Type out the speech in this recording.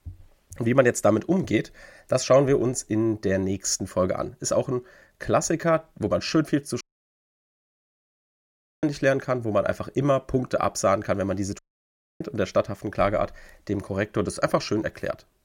Und wie man jetzt damit umgeht, das schauen wir uns in der nächsten Folge an. Ist auch ein Klassiker, wo man schön viel zu auswendig lernen kann, wo man einfach immer Punkte absahen kann, wenn man die Situation erkennt und der statthaften Klageart dem Korrektor das einfach schön erklärt.